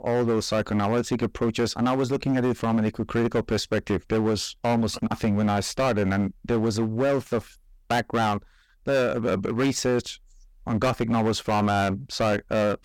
all those psychoanalytic approaches. And I was looking at it from an eco critical perspective. There was almost nothing when I started. And there was a wealth of background uh, research on gothic novels from a psych-